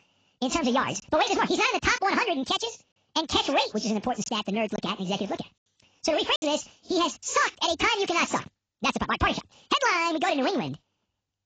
in terms of yards but wait there's more he's not in the top 100 in catches and catch rate which is an important stat the nerds look at and executives look at so to rephrase this he has sucked at a time you cannot suck that's the problem all right parting shot headline we go to new england